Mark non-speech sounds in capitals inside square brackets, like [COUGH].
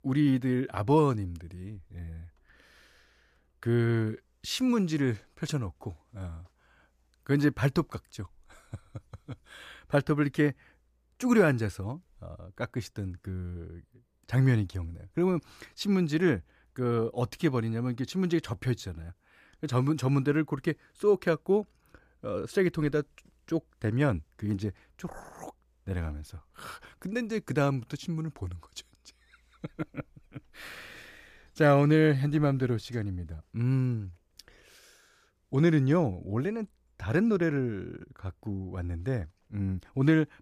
우리들 아버님들이, 예, 그, 신문지를 펼쳐놓고, 어. 그, 이제 발톱 깎죠. [LAUGHS] 발톱을 이렇게 쭈그려 앉아서, 어 깎으시던 그 장면이 기억나요. 그러면 신문지를, 그, 어떻게 버리냐면, 이렇게 신문지가 접혀있잖아요. 전문, 전문대를 그렇게 쏙 해갖고, 어, 쓰레기통에다 쪽 대면, 그 이제 쭈 내려가면서. 근데 이제 그다음부터 신문을 보는 거죠. [LAUGHS] 자, 오늘 핸디맘대로 시간입니다. 음, 오늘은요, 원래는 다른 노래를 갖고 왔는데, 음, 오늘